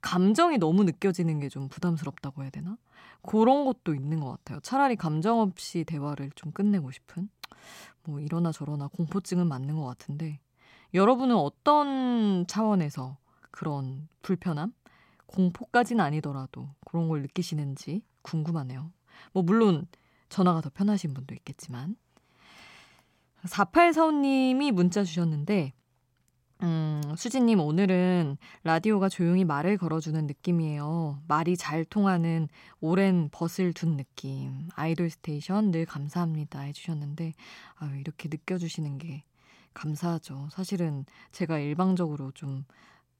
감정이 너무 느껴지는 게좀 부담스럽다고 해야 되나? 그런 것도 있는 것 같아요. 차라리 감정 없이 대화를 좀 끝내고 싶은 뭐 이러나 저러나 공포증은 맞는 것 같은데 여러분은 어떤 차원에서 그런 불편함? 공포까지는 아니더라도 그런 걸 느끼시는지 궁금하네요. 뭐 물론 전화가 더 편하신 분도 있겠지만 4 8사오님이 문자 주셨는데 음, 수지님, 오늘은 라디오가 조용히 말을 걸어주는 느낌이에요. 말이 잘 통하는 오랜 벗을 둔 느낌. 아이돌 스테이션 늘 감사합니다. 해주셨는데, 아유, 이렇게 느껴주시는 게 감사하죠. 사실은 제가 일방적으로 좀